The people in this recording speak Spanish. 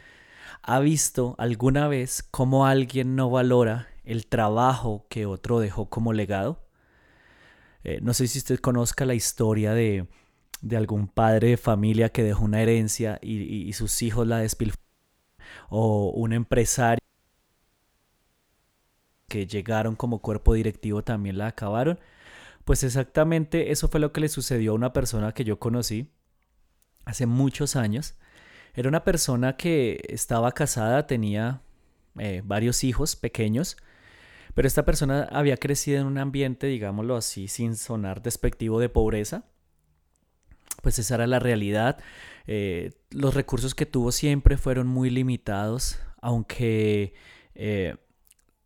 ha visto alguna vez cómo alguien no valora el trabajo que otro dejó como legado? Eh, no sé si usted conozca la historia de de algún padre de familia que dejó una herencia y, y sus hijos la despilfarraron, o un empresario que llegaron como cuerpo directivo también la acabaron, pues exactamente eso fue lo que le sucedió a una persona que yo conocí hace muchos años, era una persona que estaba casada, tenía eh, varios hijos pequeños, pero esta persona había crecido en un ambiente, digámoslo así, sin sonar despectivo de pobreza, pues esa era la realidad. Eh, los recursos que tuvo siempre fueron muy limitados, aunque eh,